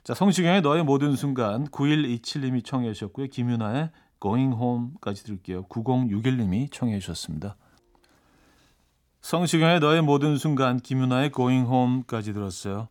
자 성시경의 너의 모든 순간, 9 1 2 7님이 청해셨고요. 김윤아의 고잉홈까지 들을게요. 9061님이 청해 주셨습니다. 성시경의 너의 모든 순간 김유나의 고잉홈까지